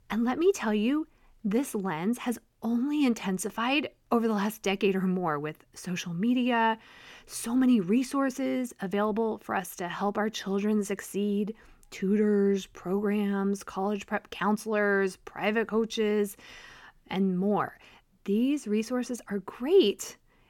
And let me tell you, this lens has only intensified over the last decade or more with social media so many resources available for us to help our children succeed tutors programs college prep counselors private coaches and more these resources are great